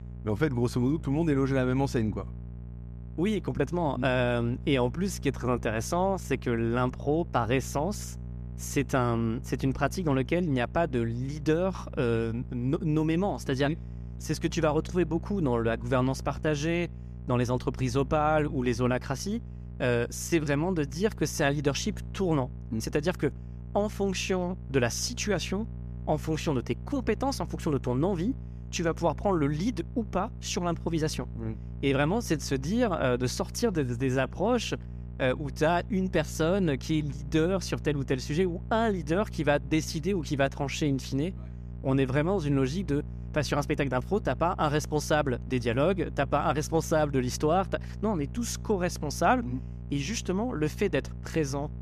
Mais en fait, grosso modo, tout le monde est logé à la même enseigne. Oui, complètement. Euh, et en plus, ce qui est très intéressant, c'est que l'impro, par essence, c'est, un, c'est une pratique dans laquelle il n'y a pas de leader euh, nommément. C'est-à-dire, c'est ce que tu vas retrouver beaucoup dans la gouvernance partagée, dans les entreprises opales ou les onacraties. Euh, c'est vraiment de dire que c'est un leadership tournant. Mm. C'est-à-dire que en fonction de la situation, en fonction de tes compétences, en fonction de ton envie, tu vas pouvoir prendre le lead ou pas sur l'improvisation. Mm. Et vraiment, c'est de se dire euh, de sortir de, de, des approches euh, où tu as une personne qui est leader sur tel ou tel sujet ou un leader qui va décider ou qui va trancher une finée. Ouais. On est vraiment dans une logique de pas sur un spectacle d'impro, t'as pas un responsable des dialogues, t'as pas un responsable de l'histoire. T'as... Non, on est tous co-responsables. Mmh. Et justement, le fait d'être présent